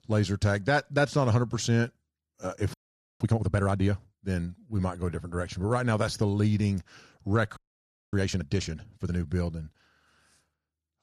laser tag that that's not 100% uh, if we come up with a better idea then we might go a different direction but right now that's the leading recreation addition for the new building